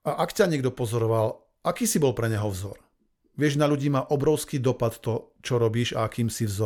a ak ťa niekto pozoroval, aký si bol pre neho vzor? Vieš, na ľudí má obrovský dopad to, čo robíš a akým si